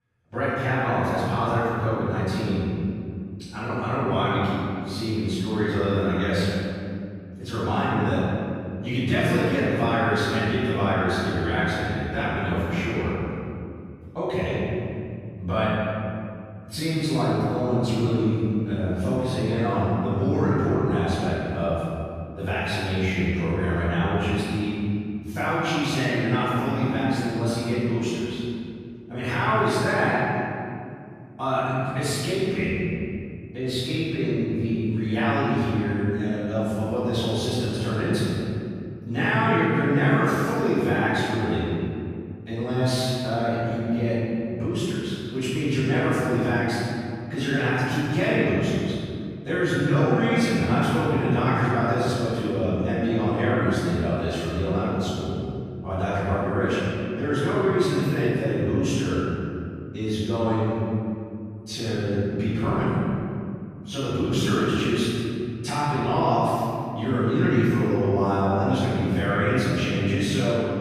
Brett Kavanaugh test positive for COVID nineteen. I don't know. I don't know why we keep. Seeing these stories, other than I guess it's a reminder that you can definitely get the virus and give the virus if you're vaccinated. That we know for sure. Okay. But it seems like no one's really uh, focusing in on the more important aspect of the vaccination program right now, which is the Fauci saying you're not fully vaccinated unless you get boosters. I mean, how is that uh, escaping? Escaping the reality here uh, of, of what this whole system has turned into. Now you're you're never fully vaxxed really, unless uh, you get boosters, which means you're never fully vaxxed because you're going to have to keep getting boosters. There is no reason, and I've spoken to doctors about this. I spoke to a uh, MD on air recently about this from Yale Medical School, uh, Dr. Harvey Rish. There is no reason to think that a booster is going to be permanent so the booster is just topping off your immunity for a little while and there's going to be variants and changes so